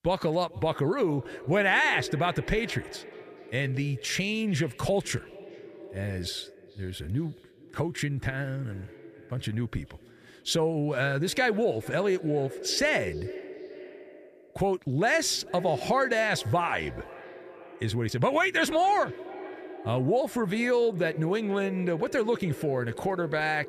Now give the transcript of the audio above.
Buckle Up Buckaroo, when asked about the Patriots and the change of culture. As there's a new coach in town and a bunch of new people, so uh, this guy Wolf, Elliot Wolf, said, "quote less of a hard ass vibe," is what he said. But wait, there's more. Uh, Wolf revealed that New England uh, what they're looking for in a